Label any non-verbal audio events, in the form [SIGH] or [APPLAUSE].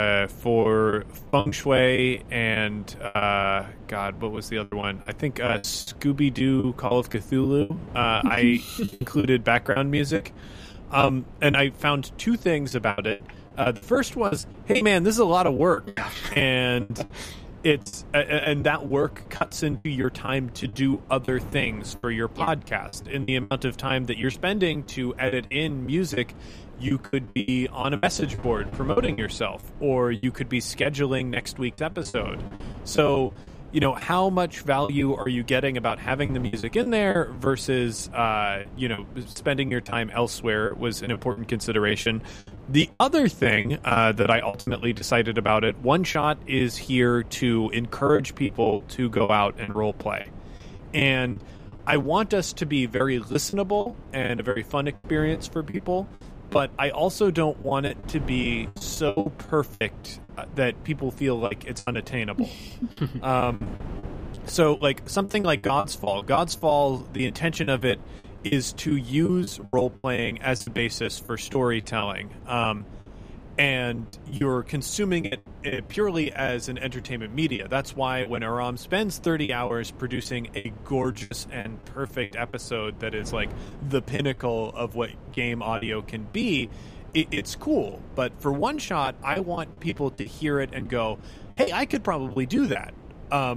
for Feng Shui and uh God, what was the other one? I think uh scooby doo Call of Cthulhu, uh, I [LAUGHS] included background music. Um and I found two things about it. Uh the first was hey man this is a lot of work yeah. [LAUGHS] and it's uh, and that work cuts into your time to do other things for your podcast yeah. in the amount of time that you're spending to edit in music you could be on a message board promoting yourself or you could be scheduling next week's episode so you know, how much value are you getting about having the music in there versus, uh, you know, spending your time elsewhere was an important consideration. The other thing uh, that I ultimately decided about it one shot is here to encourage people to go out and role play. And I want us to be very listenable and a very fun experience for people, but I also don't want it to be so perfect. That people feel like it's unattainable. [LAUGHS] um, so, like something like God's Fall, God's Fall, the intention of it is to use role playing as a basis for storytelling. Um, and you're consuming it uh, purely as an entertainment media. That's why when Aram spends 30 hours producing a gorgeous and perfect episode that is like the pinnacle of what game audio can be. It's cool, but for one shot, I want people to hear it and go, Hey, I could probably do that.